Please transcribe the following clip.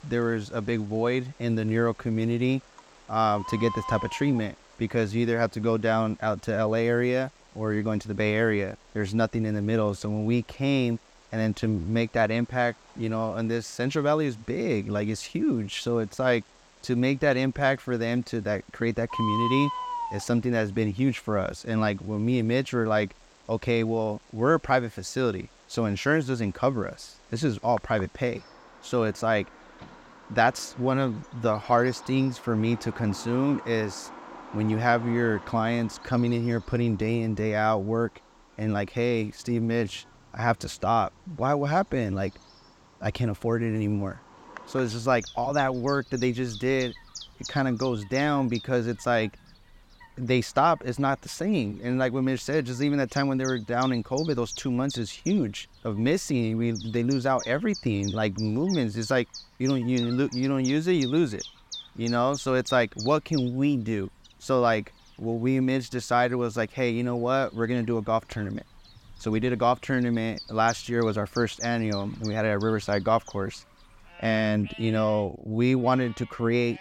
there was a big void in the neural community um to get this type of treatment because you either have to go down out to la area or you're going to the bay area there's nothing in the middle so when we came and then to make that impact you know and this central valley is big like it's huge so it's like to make that impact for them to that create that community is something that has been huge for us and like when me and mitch were like okay well we're a private facility so insurance doesn't cover us this is all private pay so it's like that's one of the hardest things for me to consume is when you have your clients coming in here putting day in day out work and like hey steve mitch i have to stop why what happened like i can't afford it anymore so it's just like all that work that they just did it kind of goes down because it's like they stop. It's not the same. And like what Mitch said, just even that time when they were down in COVID, those two months is huge of missing. We, they lose out everything. Like movements, it's like you don't you you don't use it, you lose it. You know. So it's like, what can we do? So like what we and Mitch decided was like, hey, you know what? We're gonna do a golf tournament. So we did a golf tournament last year was our first annual, and we had a Riverside Golf Course. And you know, we wanted to create